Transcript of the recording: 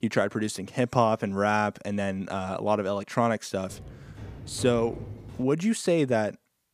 you tried producing hip-hop and rap and then uh, a lot of electronic stuff so would you say that